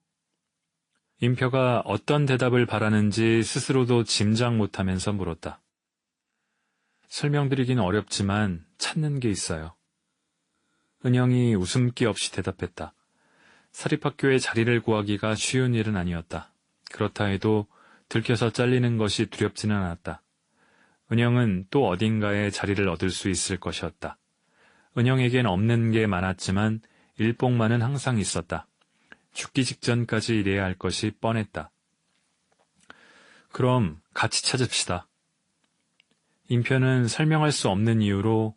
임표가 어떤 대답을 바라는지 스스로도 짐작 못하면서 물었다. 설명드리긴 어렵지만 찾는 게 있어요. 은영이 웃음기 없이 대답했다. 사립학교에 자리를 구하기가 쉬운 일은 아니었다. 그렇다 해도 들켜서 잘리는 것이 두렵지는 않았다. 은영은 또 어딘가에 자리를 얻을 수 있을 것이었다. 은영에겐 없는 게 많았지만 일복만은 항상 있었다. 죽기 직전까지 일해야 할 것이 뻔했다. 그럼 같이 찾읍시다. 인편은 설명할 수 없는 이유로